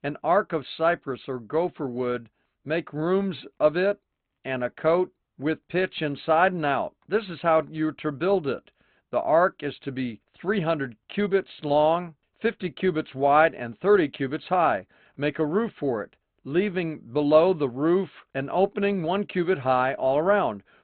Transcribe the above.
an ark of cypress or gopher wood, make rooms of it. And a coat with pitch inside and out. This is how you to build it. The ark is to be three hundred cubits long, fifty cubits wide and thirty cubits high. Make a roof for it, leaving below the roof an opening one cubit high all around.